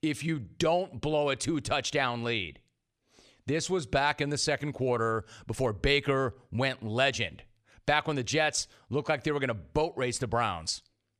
if you don't blow a two touchdown lead. This was back in the second quarter before Baker went legend. Back when the Jets looked like they were gonna boat race the Browns.